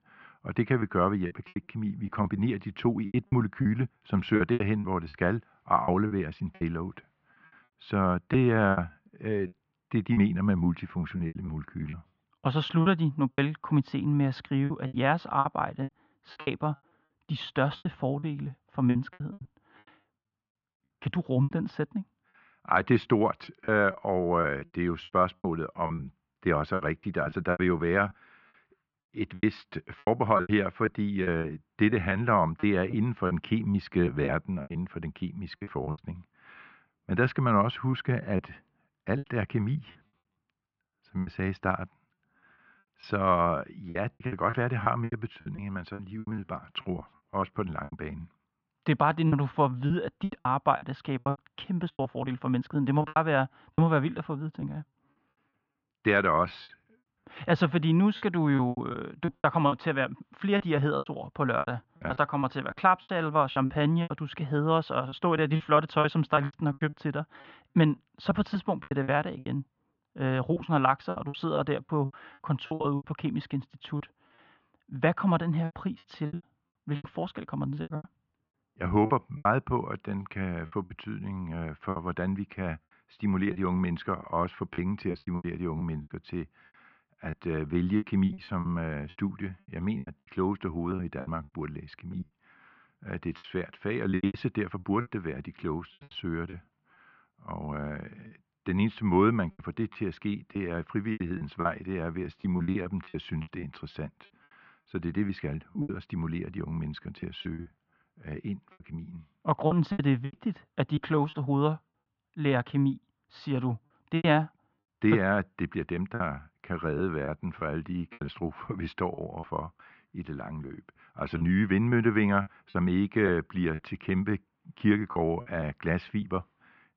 Og det kan vi gøre ved hjælp af klikkemi. Vi kombinerer de to i et molekyle, som søger derhen, hvor det skal, og afleverer sin payload. Så det er det, de mener med multifunktionelle molekyler. Og så slutter de Nobelkomiteen med at skrive, at jeres arbejde skaber de største fordele for menneskeheden. Kan du rumme den sætning? Nej, det er stort, og det er jo spørgsmålet, om det også er rigtigt. Altså, der vil jo være et vist forbehold her, fordi det, det handler om, det er inden for den kemiske verden og inden for den kemiske forskning. Men der skal man også huske, at alt er kemi, som jeg sagde i starten. Så ja, det kan det godt være, det har mere betydning, end man sådan lige umiddelbart tror, også på den lange bane. Det er bare det, når du får at vide, at dit arbejde skaber kæmpe store fordel for menneskeheden. Det må bare være, det må være vildt at få at vide, tænker jeg. Det er det også. Altså, fordi nu skal du jo... Du, der kommer til at være flere af de her hedersord på lørdag. og ja. altså, der kommer til at være klapsalver og champagne, og du skal hedres og stå i det, af dit flotte tøj, som stylisten har købt til dig. Men så på et tidspunkt bliver det hverdag igen. Rosen og lakser, og du sidder der på kontoret ude på Kemisk Institut. Hvad kommer den her pris til? Hvilken forskel kommer den til at gøre? Jeg håber meget på, at den kan få betydning for, hvordan vi kan stimulere de unge mennesker, og også få penge til at stimulere de unge mennesker til at vælge kemi som studie. Jeg mener, at de klogeste hoveder i Danmark burde læse kemi. Det er et svært fag at læse, derfor burde det være de klogeste, der søger det. Og den eneste måde, man kan få det til at ske, det er frivillighedens vej, det er ved at stimulere dem til at synes, det er interessant. Så det er det, vi skal ud og stimulere de unge mennesker til at søge ind for kemien. Og grunden til, at det er vigtigt, at de klogeste hoder lærer kemi, siger du, det er? Det er, at det bliver dem, der kan redde verden for alle de katastrofer, vi står overfor i det lange løb. Altså nye vindmøllevinger, som ikke bliver til kæmpe kirkegård af glasfiber,